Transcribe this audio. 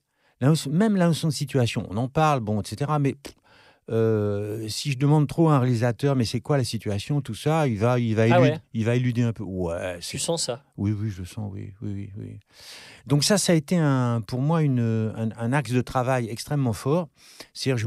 même là notion de situation on en parle bon etc mais pff, euh, si je demande trop à un réalisateur mais c'est quoi la situation tout ça il va il va ah éluder, ouais. il va éluder un peu ouais, Tu sens ça oui oui je le sens oui oui, oui. donc ça ça a été un, pour moi une, un, un axe de travail extrêmement fort C'est-à-dire, que